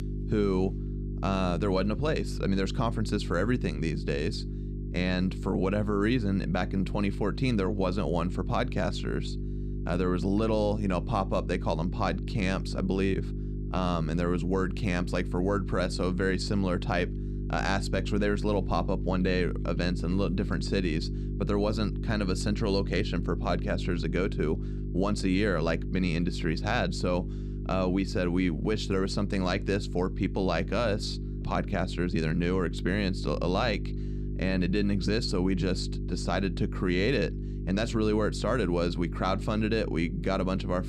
who uh, there wasn't a place. I mean, there's conferences for everything these days. and for whatever reason, back in 2014, there wasn't one for podcasters. Uh, there was little you know pop up they called them pod camps i believe um, and there was word camps like for wordpress so very similar type uh, aspects where there was little pop up one day events in different cities but there wasn't kind of a central location for podcasters to go to once a year like many industries had so uh, we said we wish there was something like this for people like us podcasters either new or experienced alike and it didn't exist so we just decided to create it and that's really where it started was we crowdfunded it we got a bunch of our